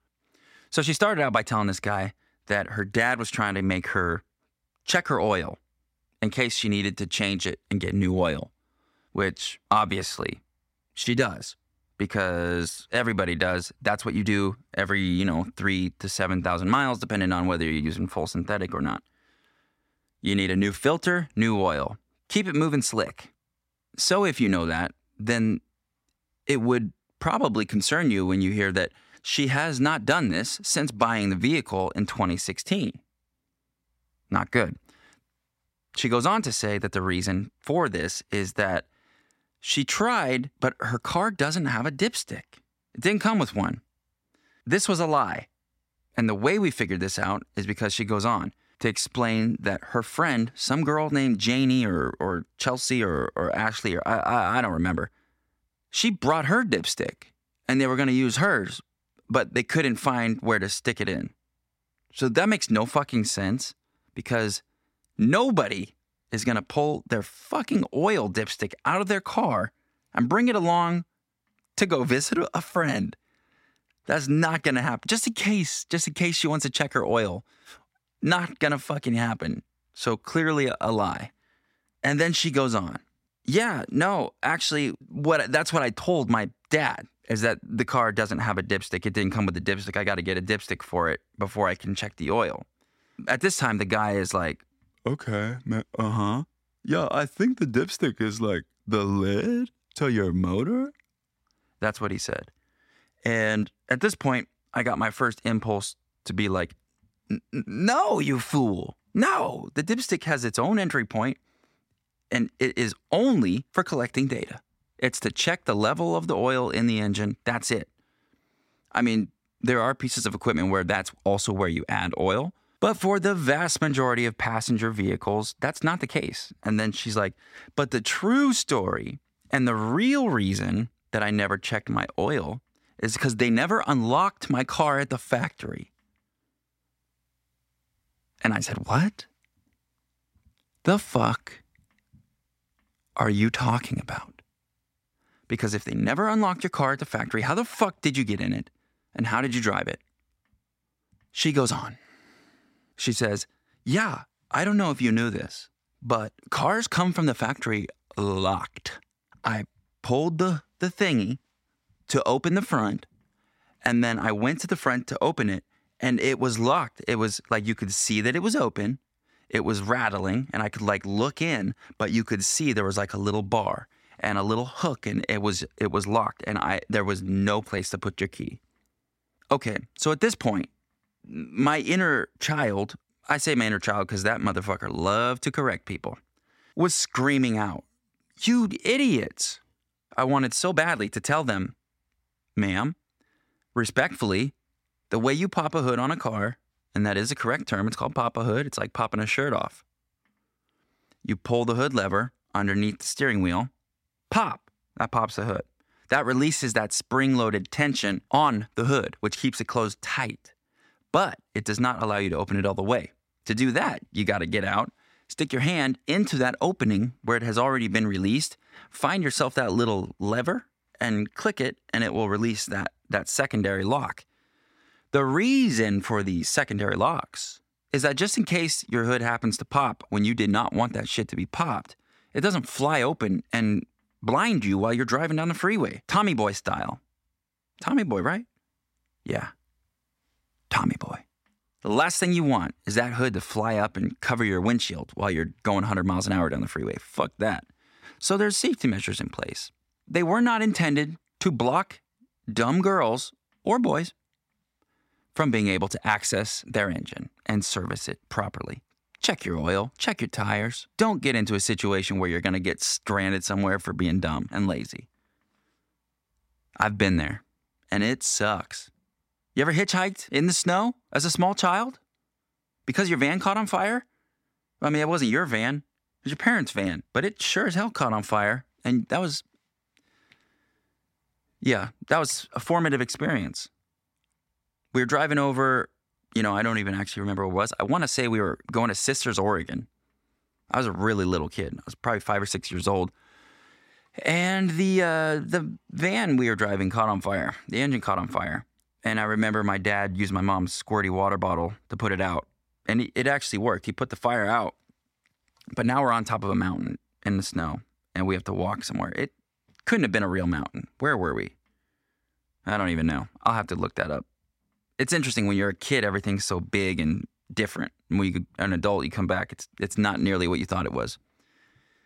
So she started out by telling this guy that her dad was trying to make her check her oil in case she needed to change it and get new oil, which obviously, she does because everybody does. That's what you do every, you know, three to 7,000 miles, depending on whether you're using full synthetic or not. You need a new filter, new oil. Keep it moving slick. So, if you know that, then it would probably concern you when you hear that she has not done this since buying the vehicle in 2016. Not good. She goes on to say that the reason for this is that. She tried, but her car doesn't have a dipstick. It didn't come with one. This was a lie. And the way we figured this out is because she goes on to explain that her friend, some girl named Janie or, or Chelsea or, or Ashley or I, I, I don't remember, she brought her dipstick and they were going to use hers, but they couldn't find where to stick it in. So that makes no fucking sense because nobody is going to pull their fucking oil dipstick out of their car and bring it along to go visit a friend. That's not going to happen. Just in case, just in case she wants to check her oil. Not going to fucking happen. So clearly a lie. And then she goes on. Yeah, no, actually what that's what I told my dad is that the car doesn't have a dipstick. It didn't come with a dipstick. I got to get a dipstick for it before I can check the oil. At this time the guy is like Okay, uh-huh. Yeah, I think the dipstick is like the lid to your motor. That's what he said. And at this point, I got my first impulse to be like, n- n- "No, you fool. No, The dipstick has its own entry point, and it is only for collecting data. It's to check the level of the oil in the engine. That's it. I mean, there are pieces of equipment where that's also where you add oil. But for the vast majority of passenger vehicles, that's not the case. And then she's like, but the true story and the real reason that I never checked my oil is because they never unlocked my car at the factory. And I said, what the fuck are you talking about? Because if they never unlocked your car at the factory, how the fuck did you get in it? And how did you drive it? She goes on she says yeah i don't know if you knew this but cars come from the factory locked i pulled the, the thingy to open the front and then i went to the front to open it and it was locked it was like you could see that it was open it was rattling and i could like look in but you could see there was like a little bar and a little hook and it was it was locked and i there was no place to put your key okay so at this point my inner child i say my inner child because that motherfucker loved to correct people was screaming out you idiots i wanted so badly to tell them ma'am respectfully the way you pop a hood on a car and that is a correct term it's called pop a hood it's like popping a shirt off you pull the hood lever underneath the steering wheel pop that pops the hood that releases that spring loaded tension on the hood which keeps it closed tight but it does not allow you to open it all the way to do that you gotta get out stick your hand into that opening where it has already been released find yourself that little lever and click it and it will release that, that secondary lock the reason for the secondary locks is that just in case your hood happens to pop when you did not want that shit to be popped it doesn't fly open and blind you while you're driving down the freeway tommy boy style tommy boy right yeah Tommy boy, the last thing you want is that hood to fly up and cover your windshield while you're going 100 miles an hour down the freeway. Fuck that. So there's safety measures in place. They were not intended to block dumb girls or boys from being able to access their engine and service it properly. Check your oil, check your tires. Don't get into a situation where you're going to get stranded somewhere for being dumb and lazy. I've been there, and it sucks. You ever hitchhiked in the snow as a small child? Because your van caught on fire. I mean, it wasn't your van; it was your parents' van. But it sure as hell caught on fire, and that was, yeah, that was a formative experience. We were driving over. You know, I don't even actually remember what it was. I want to say we were going to Sisters, Oregon. I was a really little kid. I was probably five or six years old, and the uh, the van we were driving caught on fire. The engine caught on fire and i remember my dad used my mom's squirty water bottle to put it out and it actually worked he put the fire out but now we're on top of a mountain in the snow and we have to walk somewhere it couldn't have been a real mountain where were we i don't even know i'll have to look that up it's interesting when you're a kid everything's so big and different and when you're an adult you come back it's it's not nearly what you thought it was